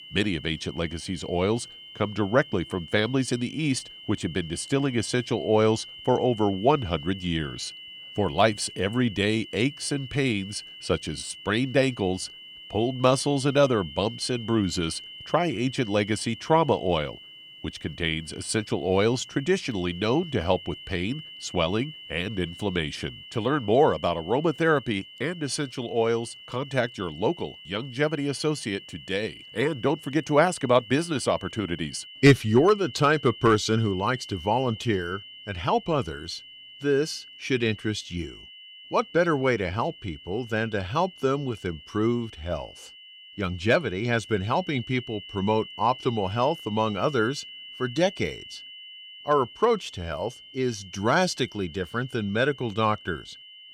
Many of Ancient Legacy's oils. Come directly from families in the East which have been distilling essential oils for over 100 years. For life's everyday aches and pains, such as sprained ankles, pulled muscles, and other bumps and bruises, try Ancient Legacy Trauma Oil. Which contains essential oils traditionally known to help with pain, swelling, and inflammation. To learn more about aromatherapy and essential oils, contact your local longevity associate today. And don't forget to ask about business opportunities. If you're the type of person who likes to volunteer and help others, this should interest you. What better way to help people than to help them with improved health? Longevity has been helping people promote optimal health among others. For decades, our approach to health is drastically different than medical doctors,